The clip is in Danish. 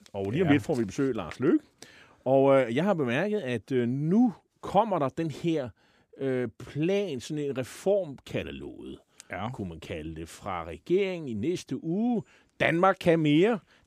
Og lige om lidt ja. får vi besøg Lars Løk. Og øh, jeg har bemærket, at øh, nu kommer der den her øh, plan, sådan en reformkatalog, ja. kunne man kalde det, fra regeringen i næste uge. Danmark kan mere.